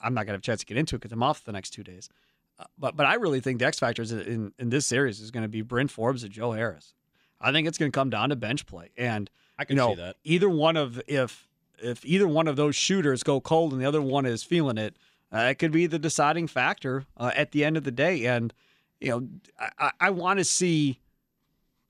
to, I'm not going to have a chance to get into it because I'm off the next two days. Uh, but, but I really think the X factors in, in this series is going to be Bryn Forbes and Joe Harris. I think it's going to come down to bench play. And I can you know, see that either one of, if, if either one of those shooters go cold and the other one is feeling it, uh, it could be the deciding factor uh, at the end of the day. And you know i, I want to see